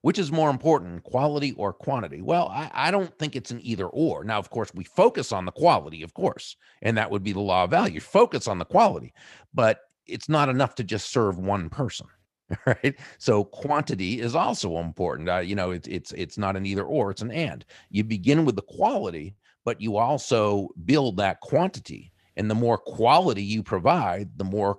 which is more important, quality or quantity? Well, I, I don't think it's an either or. Now, of course, we focus on the quality, of course. And that would be the law of value. Focus on the quality, but it's not enough to just serve one person right so quantity is also important uh, you know it, it's it's not an either or it's an and you begin with the quality but you also build that quantity and the more quality you provide the more